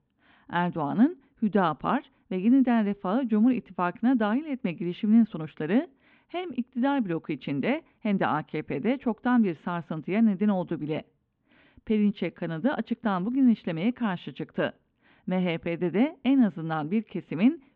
Erdoğan'ın Hüdapar ve Yeniden Refahı Cumhur İttifakı'na dahil etme girişiminin sonuçları, hem iktidar bloku içinde hem de AKP'de çoktan bir sarsıntıya neden oldu bile. Perinçek kanadı açıktan bugün işlemeye karşı çıktı. MHP'de de en azından bir kesimin